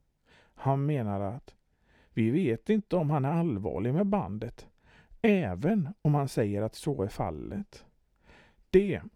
Han menar att vi vet inte om han är allvarlig med bandet. Även om han säger att så är fallet. Det